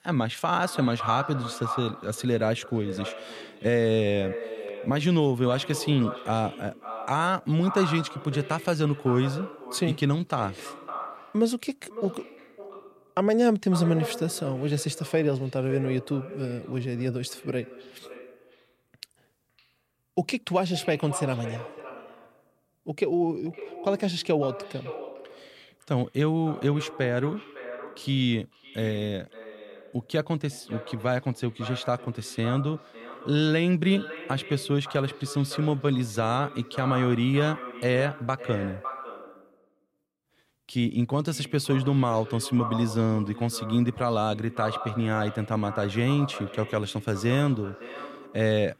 é mais fácil, é mais rápido de acelerar as coisas. É... Mas, de novo, eu acho que assim, há, há muita gente que podia estar fazendo coisa Sim. e que não tá. Mas o que. O que... Amanhã temos a manifestação. Hoje é sexta-feira, eles vão estar a ver no YouTube. Uh, hoje é dia 2 de fevereiro. O que, é que tu achas que vai acontecer amanhã? O que o qual é que achas que é o outcome? Então, eu, eu espero que é, o que acontece, o que vai acontecer, o que já está acontecendo, lembre as pessoas que elas precisam se mobilizar e que a maioria é bacana que enquanto essas pessoas do mal estão se mobilizando e conseguindo ir para lá gritar, espernear e tentar matar a gente, que é o que elas estão fazendo, é,